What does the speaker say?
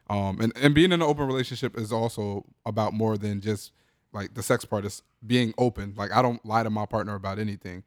Um, and, and being in an open relationship is also about more than just, like, the sex part is being open. Like, I don't lie to my partner about anything.